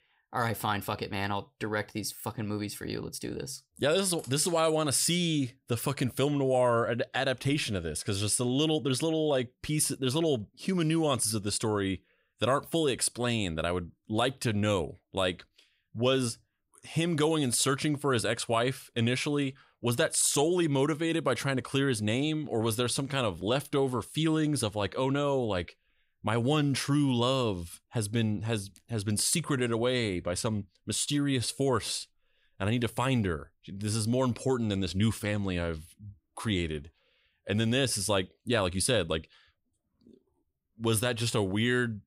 Alright, fine, fuck it, man. I'll direct these fucking movies for you. Let's do this. Yeah, this is this is why I want to see the fucking film noir ad- adaptation of this. Cause just a little, there's little like pieces, there's little human nuances of the story that aren't fully explained that I would like to know. Like, was him going and searching for his ex-wife initially, was that solely motivated by trying to clear his name? Or was there some kind of leftover feelings of like, oh no, like my one true love has been has has been secreted away by some mysterious force, and I need to find her. This is more important than this new family I've created. And then this is like, yeah, like you said, like was that just a weird